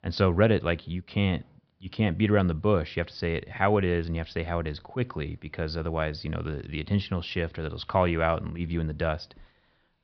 and so reddit like you can't you can't beat around the bush you have to say it how it is and you have to say how it is quickly because otherwise you know the, the attention will shift or they'll just call you out and leave you in the dust